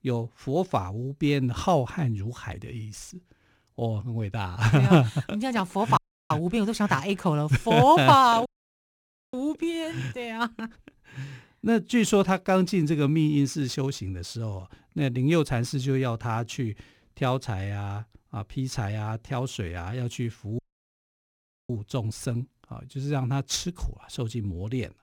有佛法无边、浩瀚如海的意思，哦，很伟大。啊、你这样讲佛法无边，我都想打 A 口了。佛法无边，对啊。那据说他刚进这个密印室修行的时候，那灵佑禅师就要他去挑柴啊、啊劈柴啊、挑水啊，要去服务众生啊，就是让他吃苦啊，受尽磨练